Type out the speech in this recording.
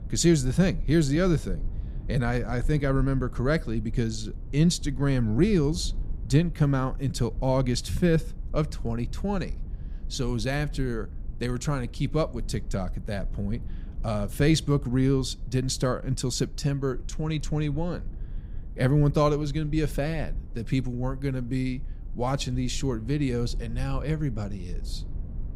cuz here's the thing here's the other thing and I, I think I remember correctly because Instagram Reels didn't come out until August 5th of 2020. So it was after they were trying to keep up with TikTok at that point. Uh, Facebook Reels didn't start until September 2021. Everyone thought it was going to be a fad that people weren't going to be watching these short videos. And now everybody is.